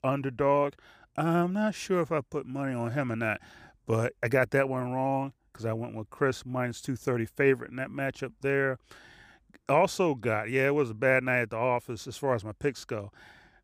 underdog. I'm not sure if I put money on him or not, but I got that one wrong because I went with Chris, minus 230 favorite in that matchup there. Also got, yeah, it was a bad night at the office as far as my picks go.